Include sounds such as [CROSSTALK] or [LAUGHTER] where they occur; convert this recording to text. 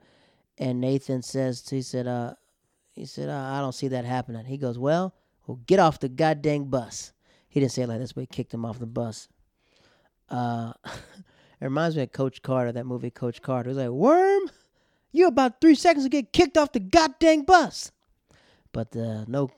And Nathan says, he said, uh, he said, I don't see that happening. He goes, Well, we'll get off the goddamn bus. He didn't say it like this, but he kicked him off the bus. Uh, [LAUGHS] it reminds me of Coach Carter, that movie, Coach Carter, it was like, Worm! You're about three seconds to get kicked off the goddamn bus, but uh, no,